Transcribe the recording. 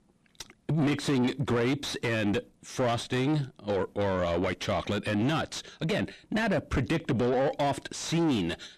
Mixing grapes and frosting or or uh, white chocolate and nuts again, not a predictable or oft seen